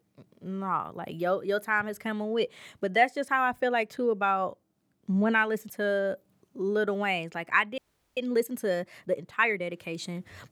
no, like yo your time has come on with. But that's just how I feel like too about when I listened to Lil Wayne's, like I didn't listen to the entire dedication,